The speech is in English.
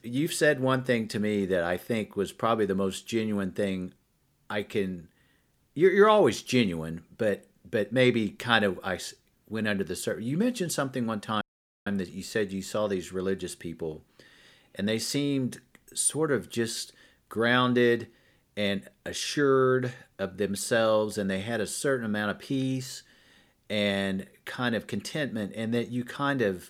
you've said one thing to me that I think was probably the most genuine thing I can you're, you're always genuine but but maybe kind of I went under the surface. you mentioned something one time that you said you saw these religious people and they seemed sort of just grounded and assured of themselves and they had a certain amount of peace and kind of contentment and that you kind of